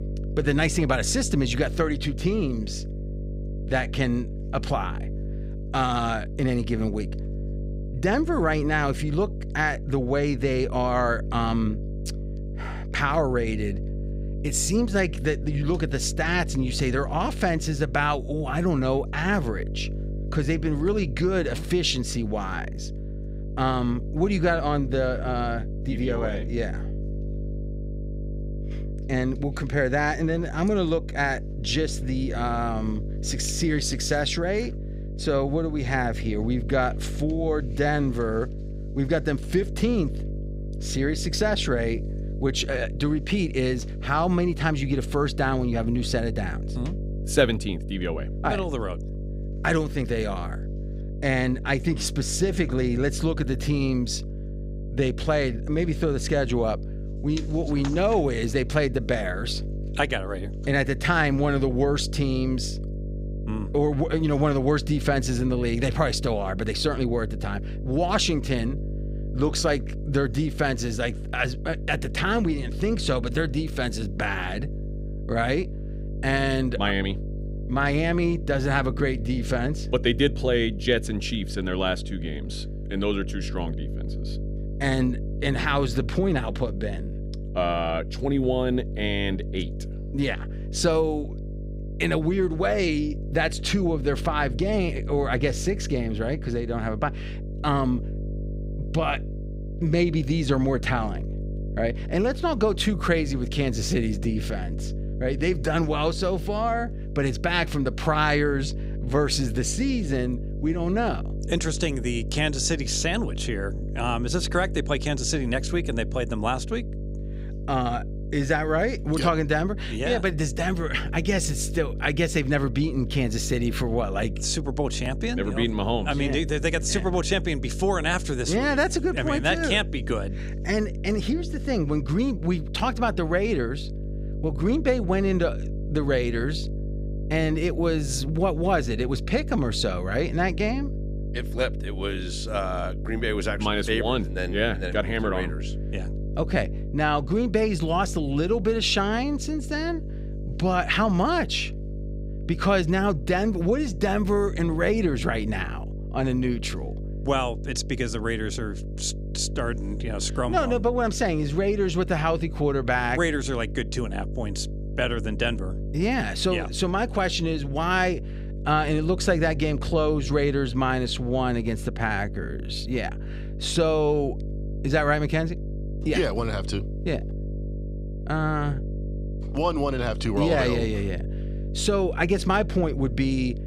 but the nice thing about a system is you got 32 teams that can apply uh in any given week denver right now if you look at the way they are um Power rated, it seems like that you look at the stats and you say their offense is about, oh, I don't know, average because they've been really good efficiency wise. Um, what do you got on the uh, DVOA? DVOA? Yeah. And we'll compare that. And then I'm going to look at just the um, series success rate. So what do we have here? We've got four Denver, we've got them 15th series success rate which uh, to repeat is how many times you get a first down when you have a new set of downs mm-hmm. 17th dvoa right. middle of the road i don't think they are and i think mm-hmm. specifically let's look at the teams they played maybe throw the schedule up we, what we know is they played the bears i got it right here and at the time one of the worst teams mm. or you know one of the worst defenses in the league they probably still are but they certainly were at the time washington looks like their defense is like as at the time we didn't think so but their defense is bad right and Miami uh, Miami doesn't have a great defense but they did play Jets and Chiefs in their last two games and those are two strong defenses and and how's the point output been uh 21 and 8 yeah so in a weird way that's two of their five game or i guess six games right because they don't have a um but maybe these are more telling, right? And let's not go too crazy with Kansas City's defense, right? They've done well so far, but it's back from the priors versus the season. We don't know. Interesting. The Kansas City sandwich here. Um, is this correct? They play Kansas City next week and they played them last week? Uh, is that right? We're yeah. talking Denver. Yeah, yeah but does Denver? I guess it's still. I guess they've never beaten Kansas City for what, like Super Bowl champion? Never you know? beaten Mahomes. I mean, yeah. they, they got the yeah. Super Bowl champion before and after this. Yeah, league. that's a good I point. I mean, that too. can't be good. And and here's the thing: when Green, we talked about the Raiders. Well, Green Bay went into the Raiders, and it was what was it? It was Pick'em or so, right? In that game, it flipped. It was uh, Green Bay was actually minus favored. one, and then yeah, and then it got hammered on them. Yeah. Okay, now Green Bay's lost a little bit of shine since then, but how much? Because now Denver, what is Denver and Raiders right now on a neutral? Well, it's because the Raiders are starting, you know, scrum. No, no, but what I'm saying is Raiders with a healthy quarterback. Raiders are like good two and a half points better than Denver. Yeah, so yeah. so my question is why, uh, and it looks like that game closed Raiders minus one against the Packers. Yeah, so is that right, Mackenzie? Yeah. yeah, one and a half two. Yeah. Uh one, one and a half two to Yeah, yeah, own. yeah, yeah. So I guess my point would be